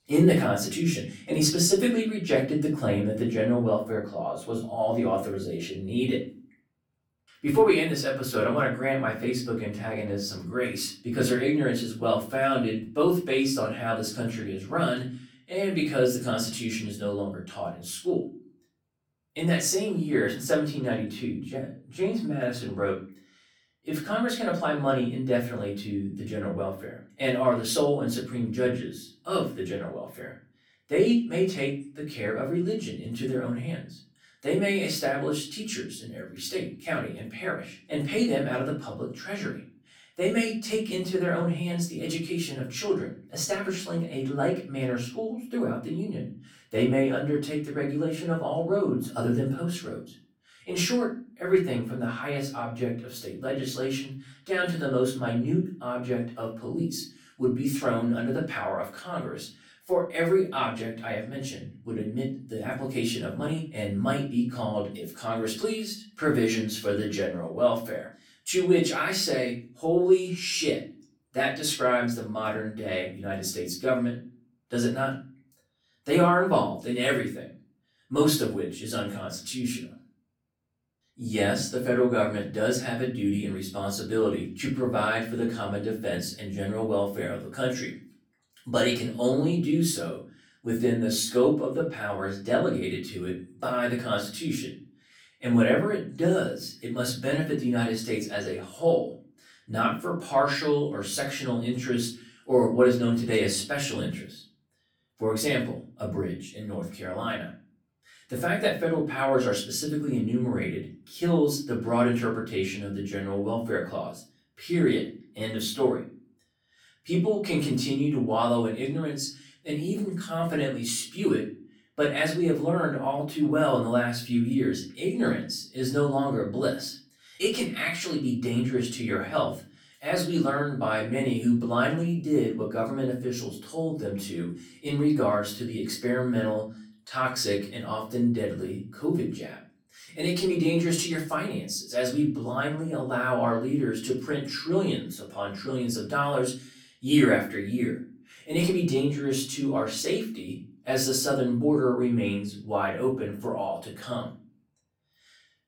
in the constitution and he specifically rejected the claim that the general welfare clause was all the authorization needed. Before we end this episode, I want to grant my Facebook antagonist some grace because her ignorance is well founded, both based on how this country is run and because the Constitution is no longer taught in school. In that same year, in 1792, James Madison wrote If Congress can apply money indefinitely to the general welfare and are the sole and supreme judges of the general welfare, they may take the care of religion into their own hands. They may establish teachers in every state, county, and parish, and pay them out of the public treasury. They may take into their own hands the education of children, establishing a like manner schools throughout the Union. They may undertake the regulation of all roads other than post roads. In short, Everything from the highest object of state legislation down to the most minute object of police would be thrown under the power of Congress, for every object I have mentioned would admit the application of money and might be called, if Congress pleased, provisions for the general welfare. To which I say, holy shit, that describes the modern day United States government, does it not? They are involved in everything, most of which is unconstitutional. Yes, the federal government does have a duty and responsibility to provide for the common defense and general welfare of the country, but it can only do so within the scope of the powers delegated to it by the Constitution. And whatever it does, it must benefit the United States as a whole, not for partial or sectional interest or what is known today as special interests. For example, a bridge in North Carolina. The fact that federal powers are specifically enumerated kills the broad interpretation of the General Welfare Clause. Period. End of story. People can continue to wallow in ignorance and even confidently spew it, but as we have learned all too well in the last few years, ignorance is no longer bliss. It can actually be dangerous to your health, as we learned by many who blindly did what government officials told them to in regards to the experimental. Toxic and often deadly COVID jab. And it can be dangerous to your finances as we blindly allow our leaders to print trillions upon trillions of dollars year after year. And it can be dangerous to our safety as the southern border remains wide open for all to come.